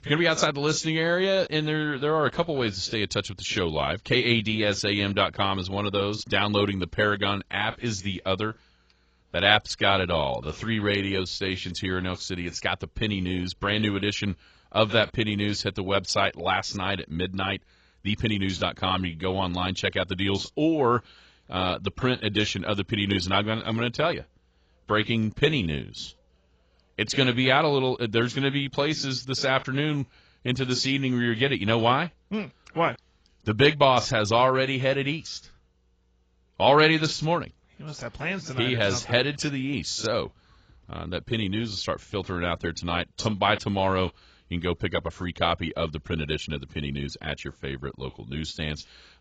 Going to be outside the listening area, and there there are a couple ways to stay in touch with the show live. KADSAM.com is one of those. Downloading the Paragon app is the other. That app's got it all. The three radio stations here in Elk City, it's got the Penny News. Brand new edition of that Penny News hit the website last night at midnight, thepennynews.com. You can go online, check out the deals, or uh, the print edition of the Penny News. And I'm going to tell you, breaking Penny News. It's going to be out a little. There's going to be places this afternoon into this evening where you get it. You know why? Hmm. Why? The big boss has already headed east. Already this morning. He must have plans tonight. He or has something. headed to the east, so uh, that penny news will start filtering out there tonight. By tomorrow, you can go pick up a free copy of the print edition of the penny news at your favorite local newsstands.